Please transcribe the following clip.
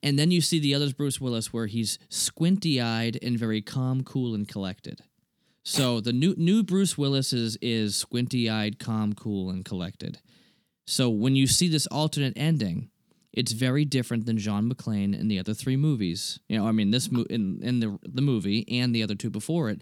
And then you see the others, Bruce Willis, where he's squinty eyed and very calm, cool, and collected. So the new, new Bruce Willis is, is squinty eyed, calm, cool, and collected. So when you see this alternate ending, it's very different than John McClane in the other three movies. You know, I mean, this mo- in, in the the movie and the other two before it,